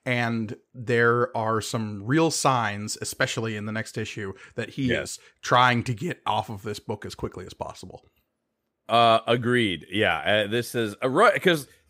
And there are some real signs, especially in the next issue, that he yes. is trying to get off of this book as quickly as possible. Uh, Agreed. Yeah. Uh, this is a uh, right because